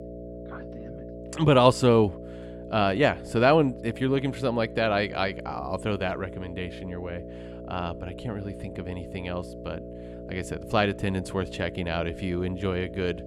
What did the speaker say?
God damn it. But also. Uh, yeah, so that one, if you're looking for something like that, I, I, I'll i throw that recommendation your way. Uh, but I can't really think of anything else. But like I said, the flight attendant's worth checking out if you enjoy a good,